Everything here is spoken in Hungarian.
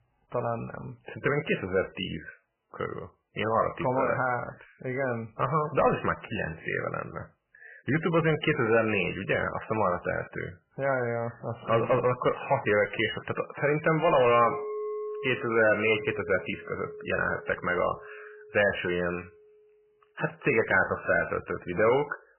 talán nem. Szerintem én 2010 körül. Én arra tippelek. Komoly, hát, igen. Aha, de az is már 9 éve lenne. A Youtube az olyan 2004, ugye? Azt hiszem arra tehető. Ja, ja, ja. Azt szóval az, az, az, akkor 6 éve később. Tehát szerintem valahol a 2004-2010 között jelenhettek meg a, az első ilyen hát cégek által feltöltött videók